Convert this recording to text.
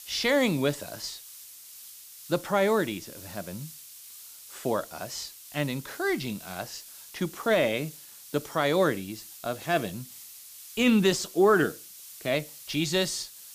sharing with us the priorities of heaven for us and encouraging us to pray the priorities of heaven in this order okay jesus